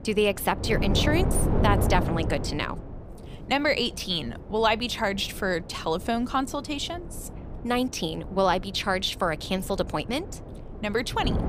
Do they accept your insurance? That's definitely good to know. Number 18. Will I be charged for telephone consultations? 19. Will I be charged for a canceled appointment? Number 20.